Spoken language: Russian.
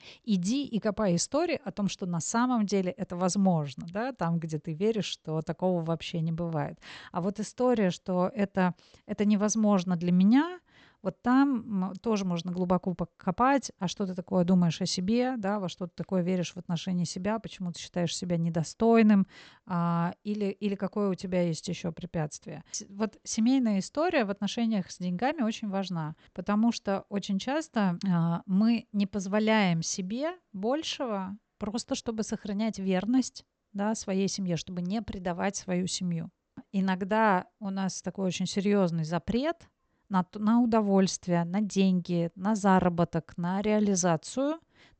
иди и копай истории о том, что на самом деле это возможно, да, там, где ты веришь, что такого вообще не бывает. А вот история, что это, это невозможно для меня, вот там тоже можно глубоко покопать. А что ты такое думаешь о себе, да? Во что ты такое веришь в отношении себя? Почему ты считаешь себя недостойным? А, или или какое у тебя есть еще препятствие? Вот семейная история в отношениях с деньгами очень важна, потому что очень часто а, мы не позволяем себе большего просто, чтобы сохранять верность да, своей семье, чтобы не предавать свою семью. Иногда у нас такой очень серьезный запрет на удовольствие, на деньги, на заработок, на реализацию.